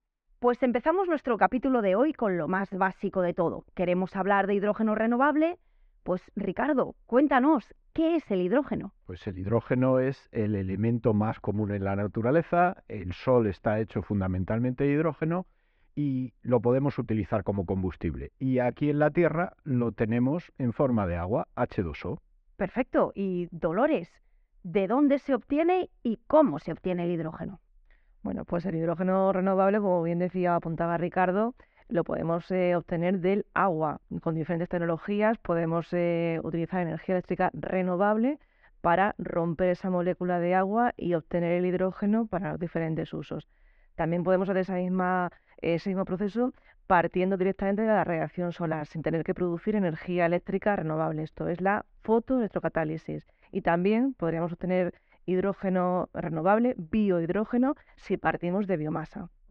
Pues empezamos nuestro capítulo de hoy con lo más básico de todo. ¿Queremos hablar de hidrógeno renovable? Pues Ricardo, cuéntanos, ¿qué es el hidrógeno? Pues el hidrógeno es el elemento más común en la naturaleza, el sol está hecho fundamentalmente de hidrógeno y lo podemos utilizar como combustible. Y aquí en la Tierra lo tenemos en forma de agua, H2O. Perfecto, y dolores, ¿de dónde se obtiene y cómo se obtiene el hidrógeno? Bueno, pues el hidrógeno renovable, como bien decía, apuntaba Ricardo. Lo podemos eh, obtener del agua con diferentes tecnologías, podemos eh, utilizar energía eléctrica renovable para romper esa molécula de agua y obtener el hidrógeno para los diferentes usos. También podemos hacer esa misma, ese mismo proceso partiendo directamente de la reacción solar, sin tener que producir energía eléctrica renovable. Esto es la fotoelectrocatálisis. y también podríamos obtener hidrógeno renovable biohidrógeno si partimos de biomasa.